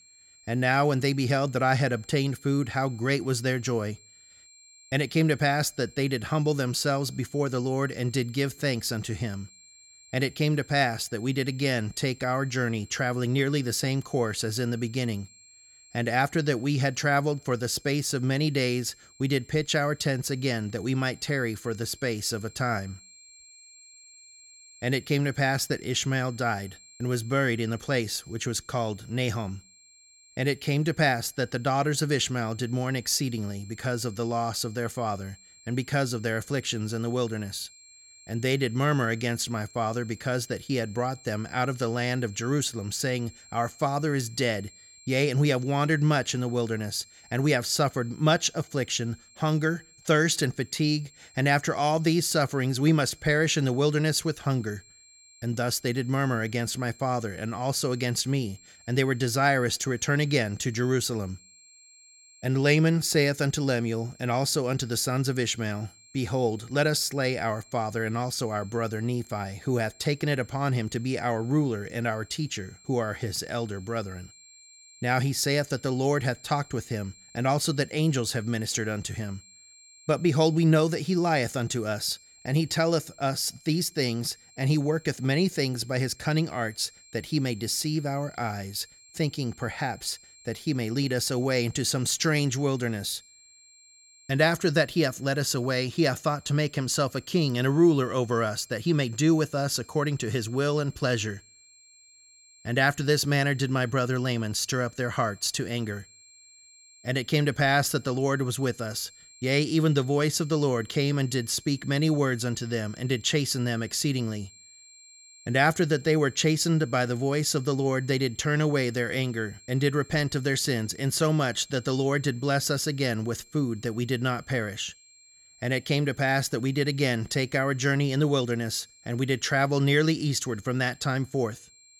And now, when they beheld that I had obtained food, how great was their joy! And it came to pass that they did humble themselves before the Lord, and did give thanks unto Him. And it came to pass that we did again take our journey, traveling nearly the same course as in the beginning. And after that we had traveled for the space of many days, we did pitch our tents again, that we might tarry for the space of a time. And it came to pass that Ishmael died, and was buried in the place which was called Nahum. And it came to pass that the daughters of Ishmael did mourn exceedingly, because of the loss of their father, and because of their afflictions in the wilderness. And they did murmur against my father, because that he had brought them out of the land of Jerusalem, saying, Our father is dead; yea, and we have wandered much in the wilderness, and we have suffered much affliction, hunger, thirst, and fatigue; and after all these sufferings we must perish in the wilderness with hunger. And thus they did murmur against my father, and also against me; and they were desirous to return again to Jerusalem. And Laman saith unto Lemuel, and also unto the sons of Ishmael, Behold, let us slay our father, and also our brother Nephi, who hath taken it upon him to be our ruler and our teacher, who are his elder brethren. Now he saith that the Lord hath talked with him, and also that angels have ministered unto him. But behold, we know that he lieth unto us, and he telleth us these things, and he worketh many things by his cunning arts, that he may deceive our eyes, thinking perhaps that he may lead us away into some strange wilderness. And after that he hath led us away, he hath thought to make himself a king and a ruler over us, that he may do with us according to his will and pleasure. And after this manner did my brother Laman stir up their hearts to anger. And it came to pass that the LORD was with us; yea, even the voice of the LORD came and did speak many words unto them, and did chasten them exceedingly. And after that they were chastened by the voice of the Lord, they did turn away their anger, and did repent of their sins, insomuch that the Lord did bless us again with food, that we did not perish. And it came to pass that we did again take our journey in the wilderness, and we did travel nearly eastward from that time forth.